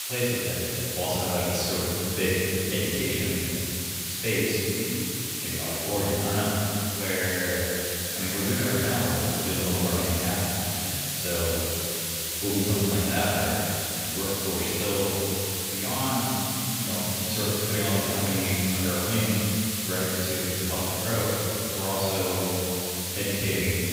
place but then we'll also have like this sort of big education space mm-hmm. maybe auditorium I don't know where I mean we're doing it right now where we're doing the local marketing academy yeah so it will be something like that where we're we're still beyond you know sort of putting all these companies under our wing right to to help them grow we're also educating